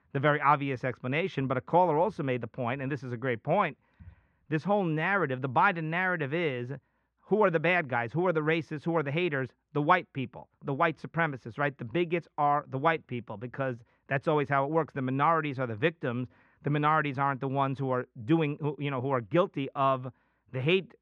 the very obvious explanation. But a caller also made the point, and this is a great point. This whole narrative, the Biden narrative, is who are the bad guys? Who are the racists? Who are the haters? The white people, the white supremacists, right? The bigots are the white people because that's always how it works. The minorities are the victims. The minorities aren't the ones who are doing, who, you know, who are guilty of the hate